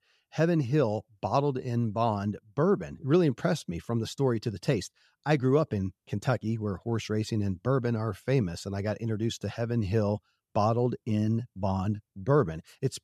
Heaven Hill bottled in Bond bourbon it really impressed me from the story to the taste. I grew up in Kentucky where horse racing and bourbon are famous and I got introduced to Heaven Hill Bottled in Bond bourbon. It's